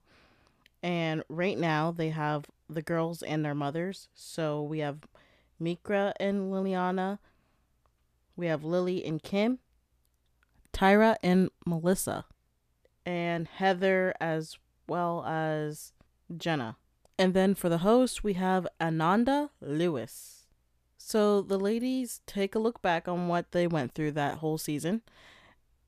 And right now they have the girls and their mothers. So we have Mikra and Liliana, we have Lily and Kim, Tyra and Melissa, and Heather as well as Jenna. And then for the host, we have Ananda Lewis. So the ladies take a look back on what they went through that whole season